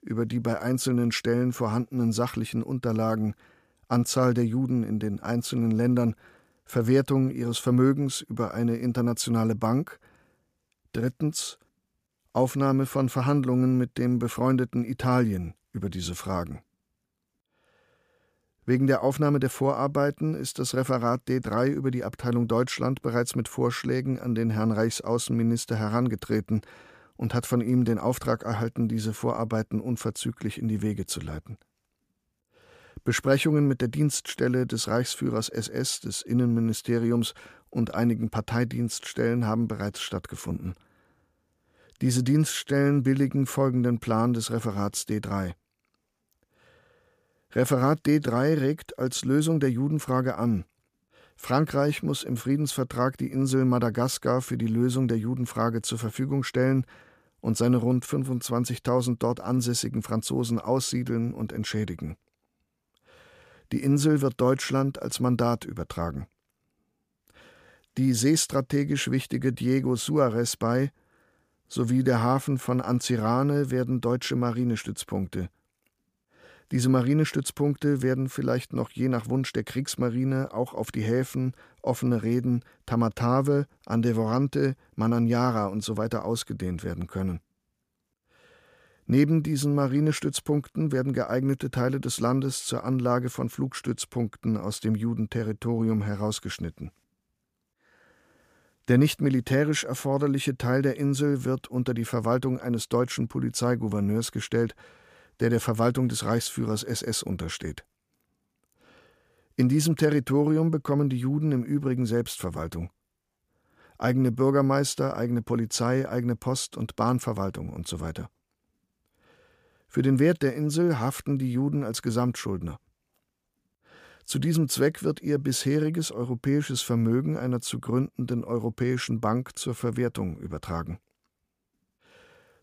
über die bei einzelnen Stellen vorhandenen sachlichen Unterlagen. Anzahl der Juden in den einzelnen Ländern, Verwertung ihres Vermögens über eine internationale Bank. Drittens, Aufnahme von Verhandlungen mit dem befreundeten Italien über diese Fragen. Wegen der Aufnahme der Vorarbeiten ist das Referat D3 über die Abteilung Deutschland bereits mit Vorschlägen an den Herrn Reichsaußenminister herangetreten und hat von ihm den Auftrag erhalten, diese Vorarbeiten unverzüglich in die Wege zu leiten. Besprechungen mit der Dienststelle des Reichsführers SS, des Innenministeriums und einigen Parteidienststellen haben bereits stattgefunden. Diese Dienststellen billigen folgenden Plan des Referats D3. Referat D3 regt als Lösung der Judenfrage an. Frankreich muss im Friedensvertrag die Insel Madagaskar für die Lösung der Judenfrage zur Verfügung stellen und seine rund 25.000 dort ansässigen Franzosen aussiedeln und entschädigen. Die Insel wird Deutschland als Mandat übertragen. Die seestrategisch wichtige Diego Suarez Bay sowie der Hafen von Anzirane werden deutsche Marinestützpunkte. Diese Marinestützpunkte werden vielleicht noch je nach Wunsch der Kriegsmarine auch auf die Häfen, offene Reden, Tamatave, Andevorante, Mananjara usw. So ausgedehnt werden können. Neben diesen Marinestützpunkten werden geeignete Teile des Landes zur Anlage von Flugstützpunkten aus dem Judenterritorium herausgeschnitten. Der nicht militärisch erforderliche Teil der Insel wird unter die Verwaltung eines deutschen Polizeigouverneurs gestellt, der der Verwaltung des Reichsführers SS untersteht. In diesem Territorium bekommen die Juden im Übrigen Selbstverwaltung: eigene Bürgermeister, eigene Polizei, eigene Post- und Bahnverwaltung usw. Für den Wert der Insel haften die Juden als Gesamtschuldner. Zu diesem Zweck wird ihr bisheriges europäisches Vermögen einer zu gründenden europäischen Bank zur Verwertung übertragen.